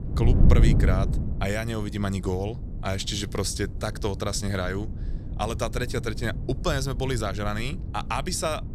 klub prvýkrát a ja neuvidím ani gól a ešte, že proste takto otrasne hrajú. Ale tá tretia tretina, úplne sme boli zažraní a aby sa